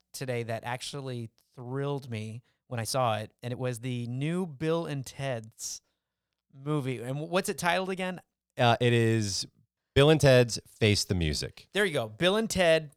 today that actually thrilled me when I saw it, and it was the new Bill and Ted's movie. And what's it titled again? Uh it is Bill and Ted's Face the Music. There you go. Bill and Ted.